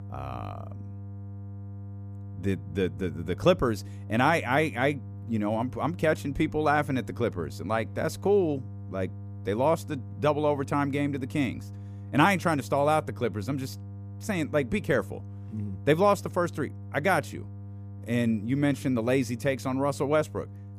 Uh, the, the the the the Clippers and I I I you know I'm I'm catching people laughing at the Clippers and like that's cool like. They lost the double overtime game to the Kings. And I ain't trying to stall out the Clippers. I'm just saying, like, be careful. Mm-hmm. They've lost the first three. I got you. And you mentioned the lazy takes on Russell Westbrook.